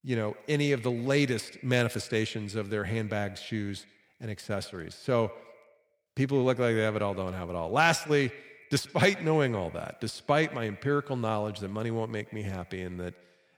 you know, any of the latest manifestations of their handbags, shoes and accessories. So, people who look like they have it all don't have it all. Lastly, despite knowing all that, despite my empirical knowledge that money won't make me happy and that